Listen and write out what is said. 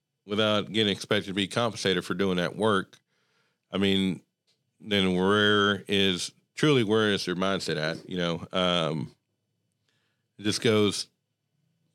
without getting expected to be compensated for doing that work. I mean, then where is truly where is their mindset at? You know, um, it just goes